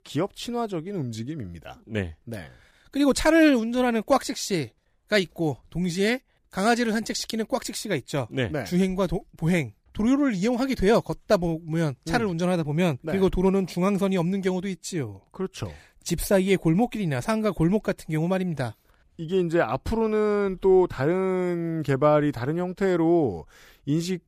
기업 친화적인 움직임입니다. 네. 네. 그리고 차를 운전하는 꽉직씨가 있고, 동시에 강아지를 산책시키는 꽉직씨가 있죠. 네. 주행과 도, 보행. 도로를 이용하게 돼요. 걷다 보면 차를 음. 운전하다 보면 그리고 네. 도로는 중앙선이 없는 경우도 있지요. 그렇죠. 집 사이의 골목길이나 상가 골목 같은 경우 말입니다. 이게 이제 앞으로는 또 다른 개발이 다른 형태로